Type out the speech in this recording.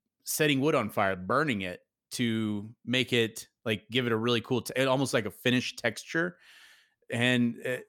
setting wood on fire burning it to make it like give it a really cool te- almost like a finished texture and